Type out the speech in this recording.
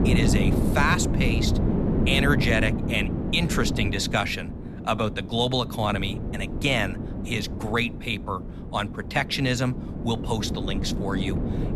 it is a fast paced, energetic, and interesting discussion about the global economy. And again, his great paper on protectionism. We'll post the links for you.